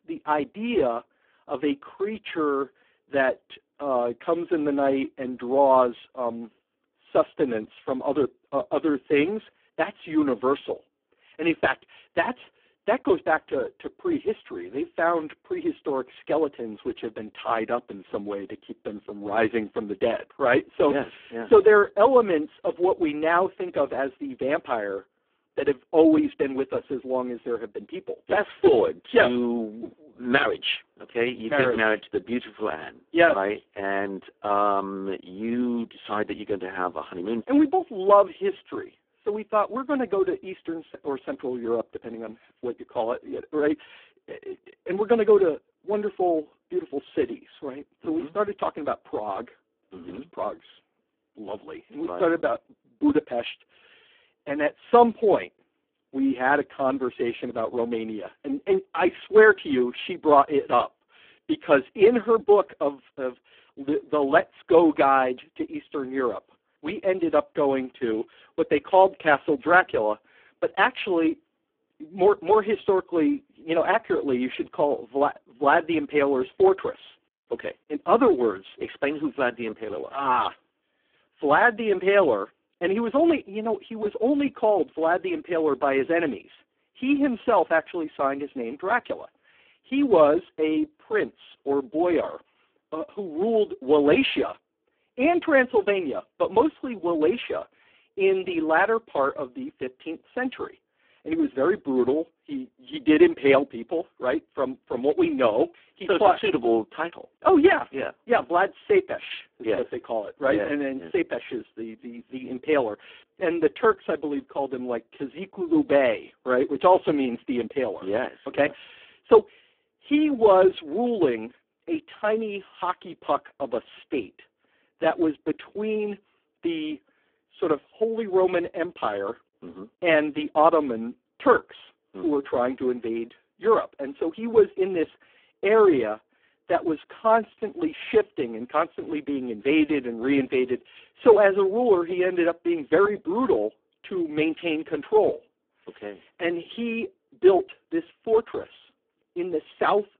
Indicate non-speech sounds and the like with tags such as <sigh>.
the idea of a creature that uh, comes in the night and draws um, sustenance from other uh, other things. That's universal. And in fact, that's that goes back to, to prehistory. They've found prehistoric skeletons which have been tied up in some way to keep them from rising from the dead, right? So yes, yeah. So there are elements of what we now think of as the vampire. That have always been with us as long as there have been people. Fast <laughs> forward to yes. marriage, okay? You marriage. get married to the beautiful Anne. Yes. Right? And um, you decide that you're going to have a honeymoon. And we both love history. So we thought we're going to go to Eastern or Central Europe, depending on what you call it, right? And we're going to go to wonderful, beautiful cities, right? So mm-hmm. we started talking about Prague, mm-hmm. because Prague's lovely. And we right. started about Budapest and at some point we had a conversation about romania and, and i swear to you she brought it up because in her book of, of the let's go guide to eastern europe we ended up going to what they called castle dracula but actually more, more historically you know accurately you should call it Vla- vlad the impaler's fortress okay in other words explain who vlad the impaler was ah vlad the impaler and he was only, you know, he was only called Vlad the Impaler by his enemies. He himself actually signed his name Dracula. He was a prince or boyar uh, who ruled Wallachia and Transylvania, but mostly Wallachia in the latter part of the 15th century. And he was very brutal. He he did impale people, right? From from what we know. He so fought, it's a suitable title. Oh, yeah. Yeah. Yeah. Vlad Sepesh is yes. what they call it, right? Yes. And then yes. Sepesh is the, the, the impaler. And the Turks, I believe, called him like Kazikulu Bey, right? Which also means the impaler. Yes. Okay. Yeah. So he was ruling a tiny hockey puck of a state that was between the sort of Holy Roman Empire. Mm-hmm. and the ottoman turks mm-hmm. who were trying to invade europe and so he was in this area that was constantly shifting and constantly being invaded and reinvaded so as a ruler he ended up being very brutal to maintain control okay and he built this fortress in the south